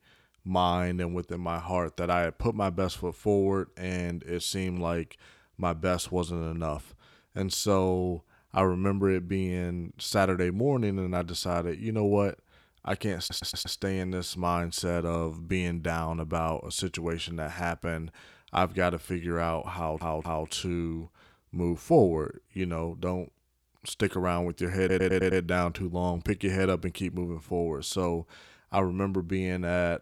mind and within my heart that I had put my best foot forward and it seemed like my best wasn't enough. And so I remember it being Saturday morning and I decided, you know what? I can't stay in this mindset of being down about a situation that happened. I've got to figure out how to move forward. You know, don't stick around with your head down too long. Pick your head up and keep moving forward. So I remember being at